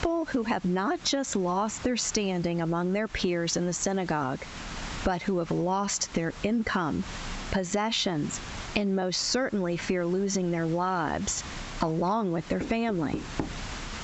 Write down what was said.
who have not just lost their standing among their peers in the synagogue, but who have lost their income, possessions, and most certainly fear losing their lives. Along with their family,